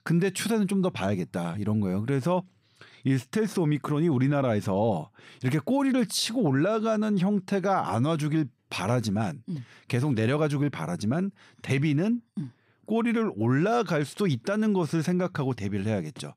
근데 추세는 좀더 봐야겠다 이런 거예요 그래서 이 스텔스 오미크론이 우리나라에서 이렇게 꼬리를 치고 올라가는 형태가 안 와주길 바라지만 음. 계속 내려가주길 바라지만 대비는 음. 꼬리를 올라갈 수도 있다는 것을 생각하고 대비를 해야겠죠.